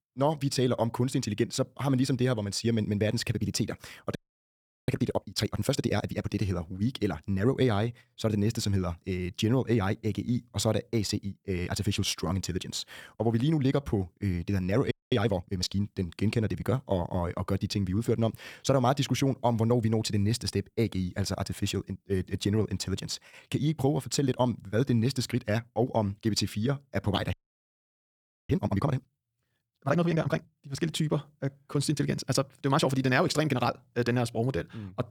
når vi taler om kunstig intelligens, så har man ligesom det her, hvor man siger, men, men verdens kapabiliteter. Og der kan du dele det op i tre. Og den første, det er, at vi er på det, der hedder Weak eller Narrow AI. Så er det det næste, som hedder uh, General AI AGI. Og så er der ACI, uh, Artificial Strong Intelligence. Og hvor vi lige nu ligger på det der narrow AI, hvor maskinen den genkender det, vi gør, og, og, og gør de ting, vi udfører den om, så er der jo meget diskussion om, hvornår vi når til det næste step, AGI, altså Artificial General Intelligence. Kan I ikke prøve at fortælle lidt om, hvad det næste skridt er, og om GBT4 er på vej derhen, om, om vi kommer derhen? Var der ikke noget forvirring der omkring de forskellige typer af kunstig intelligens? Altså, det er meget sjovt, fordi den er jo ekstremt generelt den her sprogmodel. Mm. Og